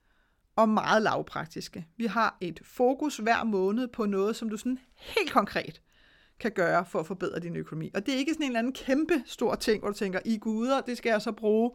og meget lavpraktiske. Vi har et fokus hver måned på noget, som du sådan helt konkret kan gøre for at forbedre din økonomi. Og det er ikke sådan en eller anden kæmpe stor ting, hvor du tænker, i guder, det skal jeg så bruge